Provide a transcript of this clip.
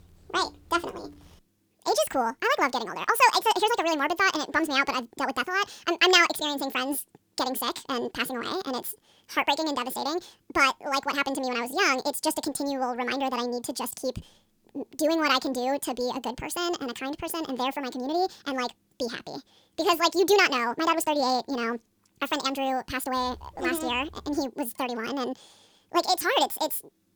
Right, definitely. Age is cool. I like love getting older. Also, it's a here's like a really morbid thought and it bums me out, but I've dealt with death a lot. I'm I'm now experiencing friends getting sick and passing away, and it's heartbreaking and devastating. But like what happened to me when I was young, it's just a continual reminder that I need to just keep doing what i can do to be a good person and a kind person and there for my community and like be happy because like you do not know my dad was 38 you know our friend andrew passed away last mm-hmm. year and he was 31 and like it's hard it's it's